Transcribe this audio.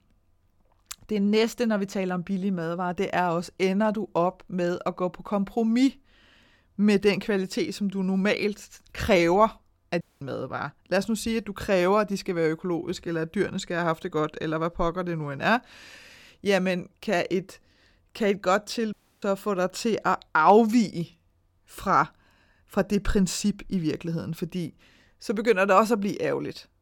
Det næste, når vi taler om billige madvarer, det er også, ender du op med at gå på kompromis, med den kvalitet, som du normalt kræver af dine madvarer. Lad os nu sige, at du kræver, at de skal være økologiske, eller at dyrene skal have haft det godt, eller hvad pokker det nu end er. Jamen, kan et kan et godt tilbud så få dig til at afvige fra, fra det princip i virkeligheden. Fordi så begynder det også at blive ærgerligt.